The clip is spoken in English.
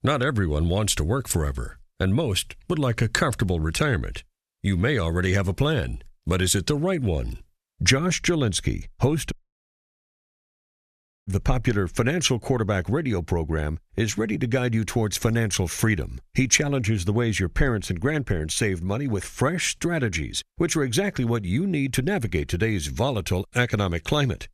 Not everyone wants to work forever. And most would like a comfortable retirement. You may already have a plan, but is it the right one? Josh Jalinski, host of the popular Financial Quarterback radio program, is ready to guide you towards financial freedom. He challenges the ways your parents and grandparents saved money with fresh strategies, which are exactly what you need to navigate today's volatile economic climate.